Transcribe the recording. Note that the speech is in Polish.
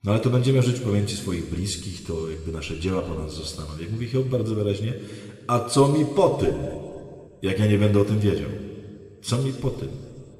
no ale to będziemy żyć w pamięci swoich bliskich, to jakby nasze dzieła po nas zostaną. Jak mówi Hiob bardzo wyraźnie, a co mi po tym? Jak ja nie będę o tym wiedział? Co mi po tym?